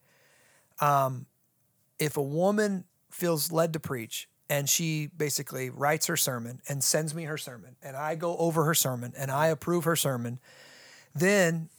Um, if a woman feels led to preach and she basically writes her sermon and sends me her sermon and I go over her sermon and I approve her sermon, then